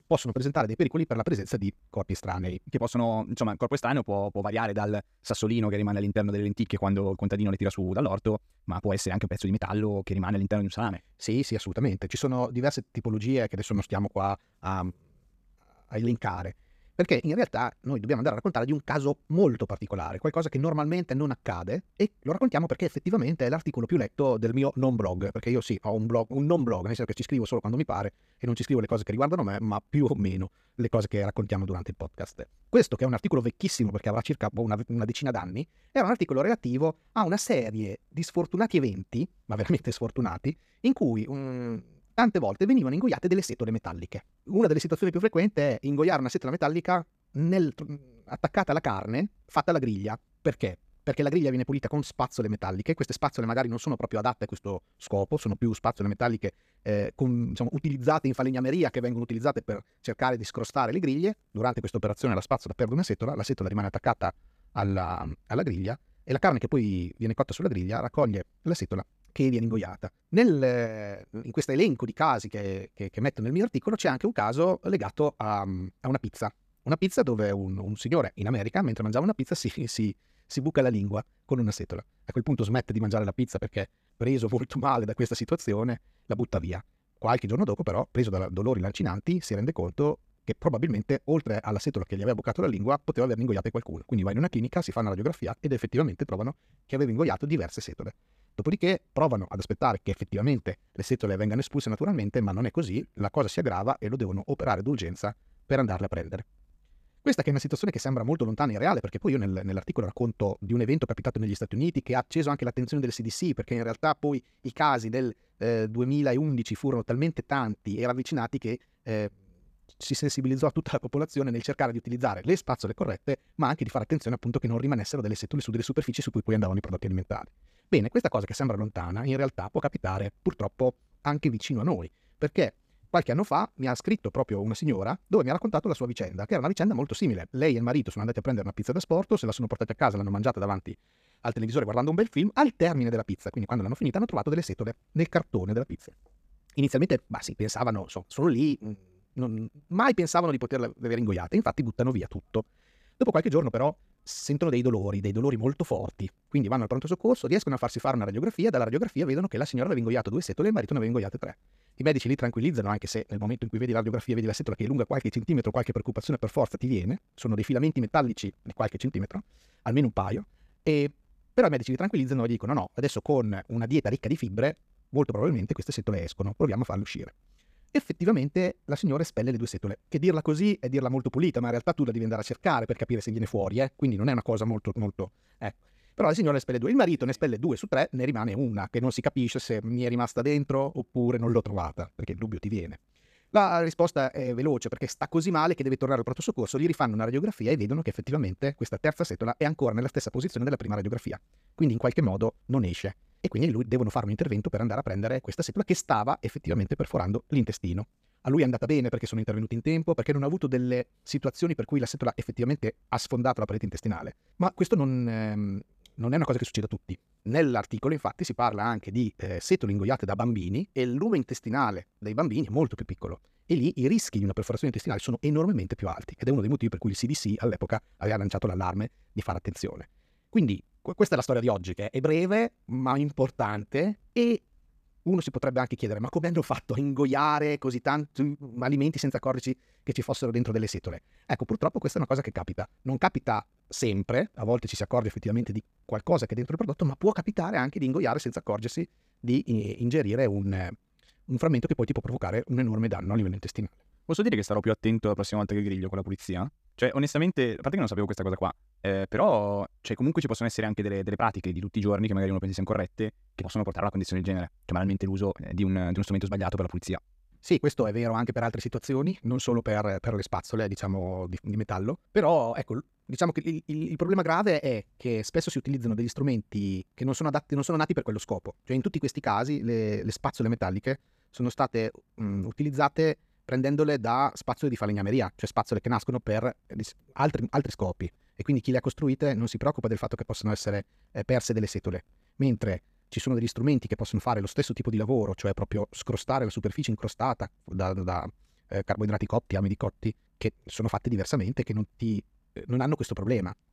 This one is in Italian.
possono presentare dei pericoli per la presenza di corpi estranei. Che possono, insomma, il corpo estraneo può, può variare dal... Sassolino che rimane all'interno delle lenticchie quando il contadino le tira su dall'orto, ma può essere anche un pezzo di metallo che rimane all'interno di un salame. Sì, sì, assolutamente, ci sono diverse tipologie che adesso non stiamo qua a, a elencare, perché in realtà noi dobbiamo andare a raccontare di un caso molto particolare, qualcosa che normalmente non accade. Lo raccontiamo perché effettivamente è l'articolo più letto del mio non blog, perché io sì ho un blog, un non blog, nel senso che ci scrivo solo quando mi pare e non ci scrivo le cose che riguardano me, ma più o meno le cose che raccontiamo durante il podcast. Questo che è un articolo vecchissimo perché avrà circa una, una decina d'anni, era un articolo relativo a una serie di sfortunati eventi, ma veramente sfortunati, in cui un... Tante volte venivano ingoiate delle setole metalliche. Una delle situazioni più frequenti è ingoiare una setola metallica nel, attaccata alla carne fatta alla griglia. Perché? Perché la griglia viene pulita con spazzole metalliche. Queste spazzole magari non sono proprio adatte a questo scopo, sono più spazzole metalliche eh, con, diciamo, utilizzate in falegnameria che vengono utilizzate per cercare di scrostare le griglie. Durante questa operazione la spazzola perde una setola, la setola rimane attaccata alla, alla griglia, e la carne che poi viene cotta sulla griglia, raccoglie la setola che viene ingoiata. Nel, in questo elenco di casi che, che, che metto nel mio articolo, c'è anche un caso legato a, a una pizza: una pizza dove un, un signore in America, mentre mangiava una pizza, si, si, si buca la lingua con una setola. A quel punto smette di mangiare la pizza perché preso molto male da questa situazione, la butta via. Qualche giorno dopo però, preso da dolori lancinanti, si rende conto che probabilmente oltre alla setola che gli aveva bucato la lingua, poteva averne ingoiate qualcuno Quindi va in una clinica, si fa una radiografia ed effettivamente trovano che aveva ingoiato diverse setole. Dopodiché provano ad aspettare che effettivamente le setole vengano espulse naturalmente, ma non è così, la cosa si aggrava e lo devono operare d'urgenza per andarle a prendere. Questa, che è una situazione che sembra molto lontana e irreale, perché poi io nel, nell'articolo racconto di un evento capitato negli Stati Uniti che ha acceso anche l'attenzione del CDC, perché in realtà poi i casi del eh, 2011 furono talmente tanti e ravvicinati che. Eh, si sensibilizzò a tutta la popolazione nel cercare di utilizzare le spazzole corrette, ma anche di fare attenzione, appunto, che non rimanessero delle setole su delle superfici su cui poi andavano i prodotti alimentari. Bene, questa cosa che sembra lontana in realtà può capitare purtroppo anche vicino a noi perché. Qualche anno fa mi ha scritto proprio una signora dove mi ha raccontato la sua vicenda, che era una vicenda molto simile. Lei e il marito sono andati a prendere una pizza da sport, se la sono portata a casa, l'hanno mangiata davanti al televisore guardando un bel film. Al termine della pizza, quindi quando l'hanno finita, hanno trovato delle setole nel cartone della pizza. Inizialmente, bah sì, pensavano, insomma, sono lì, non, mai pensavano di poterle avere ingoiate. Infatti, buttano via tutto. Dopo qualche giorno però sentono dei dolori, dei dolori molto forti, quindi vanno al pronto soccorso. Riescono a farsi fare una radiografia. Dalla radiografia vedono che la signora aveva ingoiato due setole e il marito ne aveva ingoiate tre. I medici li tranquillizzano anche se nel momento in cui vedi la radiografia vedi la setola che è lunga qualche centimetro, qualche preoccupazione per forza ti viene, sono dei filamenti metallici di qualche centimetro, almeno un paio, e. Però i medici li tranquillizzano e gli dicono: no, adesso con una dieta ricca di fibre, molto probabilmente queste setole escono. Proviamo a farle uscire. Effettivamente la signora espelle le due setole. Che dirla così è dirla molto pulita, ma in realtà tu la devi andare a cercare per capire se viene fuori, eh? Quindi non è una cosa molto, molto. Però la signora ne spelle due, il marito ne spelle due su tre, ne rimane una, che non si capisce se mi è rimasta dentro oppure non l'ho trovata, perché il dubbio ti viene. La risposta è veloce perché sta così male che deve tornare al pronto soccorso, gli rifanno una radiografia e vedono che effettivamente questa terza setola è ancora nella stessa posizione della prima radiografia, quindi in qualche modo non esce e quindi lui devono fare un intervento per andare a prendere questa setola che stava effettivamente perforando l'intestino a lui è andata bene perché sono intervenuti in tempo perché non ha avuto delle situazioni per cui la setola effettivamente ha sfondato la parete intestinale ma questo non, ehm, non è una cosa che succede a tutti nell'articolo infatti si parla anche di eh, setole ingoiate da bambini e l'ume intestinale dei bambini è molto più piccolo, e lì i rischi di una perforazione intestinale sono enormemente più alti, ed è uno dei motivi per cui il CDC all'epoca aveva lanciato l'allarme di fare attenzione. Quindi, questa è la storia di oggi, che è breve ma importante, e uno si potrebbe anche chiedere: ma come hanno fatto a ingoiare così tanti alimenti senza cordici che ci fossero dentro delle setole? Ecco, purtroppo questa è una cosa che capita. Non capita sempre, a volte ci si accorge effettivamente di qualcosa che è dentro il prodotto, ma può capitare anche di ingoiare senza accorgersi di ingerire un, un frammento che poi ti può provocare un enorme danno a livello intestinale. Posso dire che starò più attento la prossima volta che griglio con la pulizia. Cioè, onestamente, a parte che non sapevo questa cosa qua, eh, però cioè comunque ci possono essere anche delle, delle pratiche di tutti i giorni che magari uno pensi siano corrette che possono portare a una condizione del genere cioè normalmente l'uso eh, di, un, di uno strumento sbagliato per la pulizia sì questo è vero anche per altre situazioni non solo per, per le spazzole diciamo di, di metallo però ecco diciamo che il, il, il problema grave è che spesso si utilizzano degli strumenti che non sono adatti, non sono nati per quello scopo cioè in tutti questi casi le, le spazzole metalliche sono state mm, utilizzate prendendole da spazzole di falegnameria cioè spazzole che nascono per altri, altri scopi e quindi chi le ha costruite non si preoccupa del fatto che possano essere eh, perse delle setole mentre ci sono degli strumenti che possono fare lo stesso tipo di lavoro, cioè proprio scrostare la superficie incrostata da, da, da eh, carboidrati cotti, amidi cotti, che sono fatti diversamente e che non, ti, eh, non hanno questo problema.